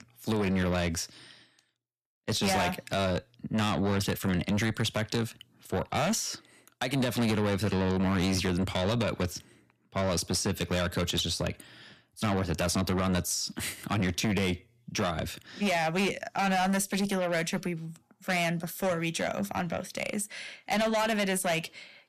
fluid in your legs. It's just yeah. like uh, not worth it from an injury perspective for us. I can definitely get away with it a little more easier than Paula, but with paula specifically our coach is just like it's not worth it that's not the run that's on your two day drive yeah we on on this particular road trip we ran before we drove on both days and a lot of it is like